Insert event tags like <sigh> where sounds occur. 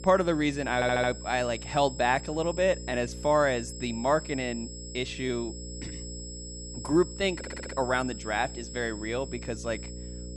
part of the reason I I like held back a little bit. And as far as the marketing issue, <clears throat> group think around the draft is very real because like